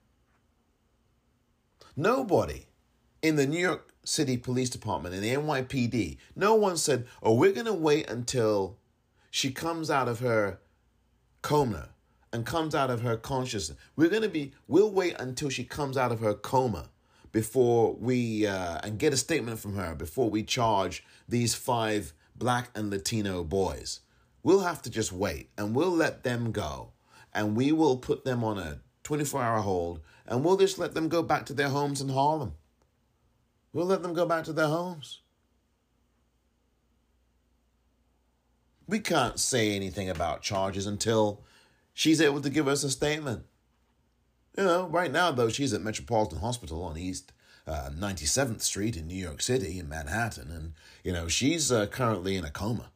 nobody in the New York City Police Department and the NYPD, no one said, Oh, we're going to wait until she comes out of her coma and comes out of her consciousness. We're going to be, we'll wait until she comes out of her coma before we, uh, and get a statement from her before we charge these five black and Latino boys. We'll have to just wait and we'll let them go and we will put them on a 24 hour hold and we'll just let them go back to their homes in Harlem. We'll let them go back to their homes. We can't say anything about charges until she's able to give us a statement. You know, right now, though, she's at Metropolitan Hospital on East uh, 97th Street in New York City, in Manhattan, and, you know, she's uh, currently in a coma.